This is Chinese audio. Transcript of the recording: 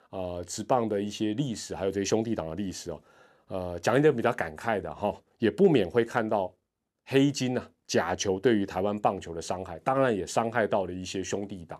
呃职棒的一些历史，还有这些兄弟党的历史哦，呃讲一点比较感慨的哈、哦，也不免会看到黑金呐、啊、假球对于台湾棒球的伤害，当然也伤害到了一些兄弟